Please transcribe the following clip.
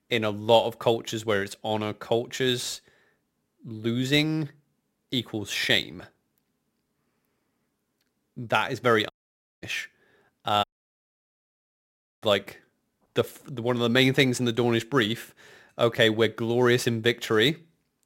in a lot of cultures where it's honor cultures losing equals shame that is very undawnish uh, like the, the one of the main things in the dawnish brief okay we're glorious in victory